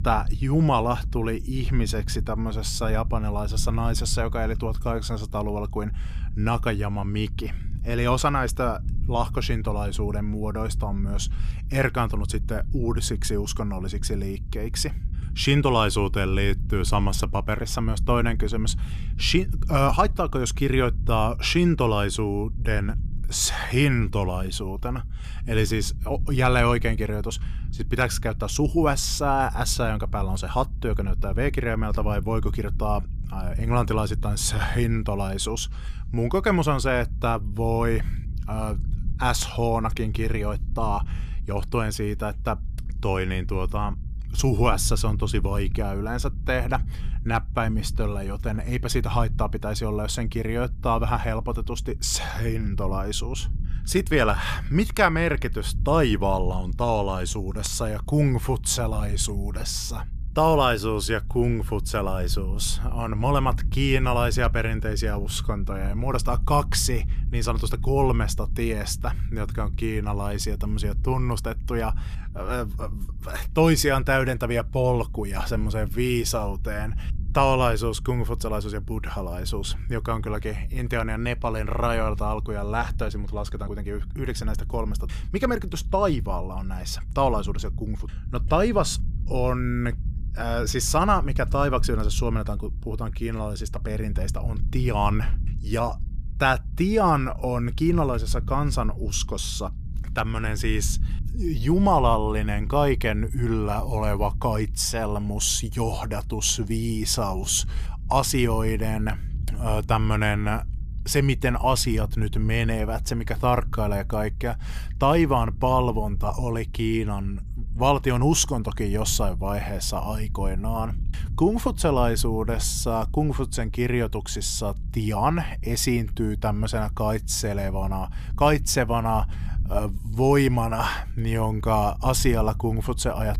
Jumala tuli ihmiseksi tämmöisessä japanilaisessa naisessa, joka eli 1800-luvulla kuin nakajama Miki. Eli osa näistä lahkoshintolaisuuden muodoista on myös erkaantunut sitten uudisiksi uskonnollisiksi liikkeiksi. Shintolaisuuteen liittyy samassa paperissa myös toinen kysymys. Shint- Haittaako, jos kirjoittaa shintolaisuuden sintolaisuutena, eli siis jälleen oikein kirjoitus, siis pitääkö käyttää suhu-s, s, jonka päällä on se hattu, joka näyttää v kirjaimelta vai voiko kirjoittaa englantilaisittain hintolaisuus. Mun kokemus on se, että voi äh, sh-nakin kirjoittaa, johtuen siitä, että toi niin tuota suhuessa se on tosi vaikea yleensä tehdä näppäimistöllä, joten eipä siitä haittaa pitäisi olla, jos sen kirjoittaa vähän helpotetusti seintolaisuus. Sitten vielä, mitkä merkitys taivaalla on taalaisuudessa ja kungfutselaisuudessa? Taolaisuus ja kungfutselaisuus on molemmat kiinalaisia perinteisiä uskontoja ja muodostaa kaksi niin sanotusta kolmesta tiestä, jotka on kiinalaisia tunnustettuja toisiaan täydentäviä polkuja semmoiseen viisauteen. Taolaisuus, kungfutselaisuus ja buddhalaisuus, joka on kylläkin Intian ja Nepalin rajoilta alkuja lähtöisin, mutta lasketaan kuitenkin yhdeksän näistä kolmesta. Mikä merkitys taivaalla on näissä taolaisuudessa ja kungfutselaisuudessa? No taivas on Ö, siis sana, mikä taivaksi yleensä suomennetaan, kun puhutaan kiinalaisista perinteistä, on tian. Ja tämä tian on kiinalaisessa kansanuskossa tämmöinen siis jumalallinen, kaiken yllä oleva kaitselmus, johdatus, viisaus, asioiden tämmöinen se, miten asiat nyt menevät, se mikä tarkkailee kaikkea. Taivaan palvonta oli Kiinan valtion uskontokin jossain vaiheessa aikoinaan. Kungfutselaisuudessa, kungfutsen kirjoituksissa Tian esiintyy tämmöisenä kaitselevana, kaitsevana voimana, jonka asialla kungfutse